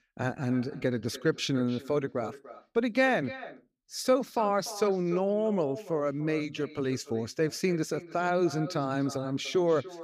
and get a description and a photograph but again so far so normal for a major police force they've seen this a thousand times and i'm sure